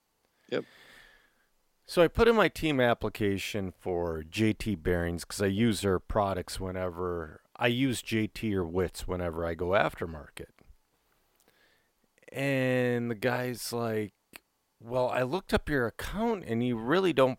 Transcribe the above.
yep so, I put in my team application for JT Bearings because I use their products whenever I use JT or WITS whenever I go aftermarket. And the guy's like, Well, I looked up your account and you really don't